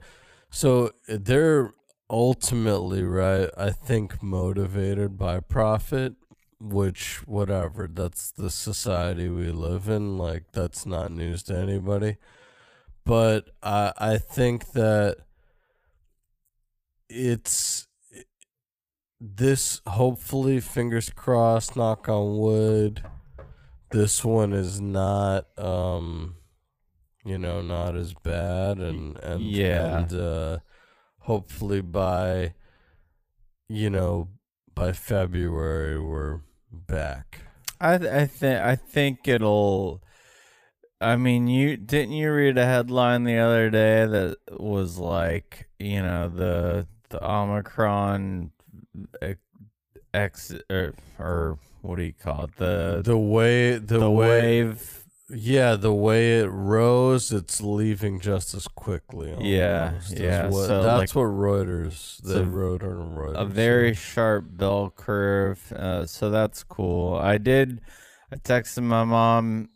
So they're ultimately right. I think motivated by profit, which whatever. That's the society we live in. Like that's not news to anybody but I, I think that it's this hopefully fingers crossed knock on wood this one is not um, you know not as bad and and, yeah. and uh hopefully by you know by february we're back i think th- i think it'll i mean you didn't you read a headline the other day that was like you know the, the omicron e- exit or, or what do you call it the the way the, the way, wave yeah the way it rose it's leaving just as quickly yeah as yeah w- so that's like what reuters the, the rotor reuters a very is. sharp bell curve uh, so that's cool i did i texted my mom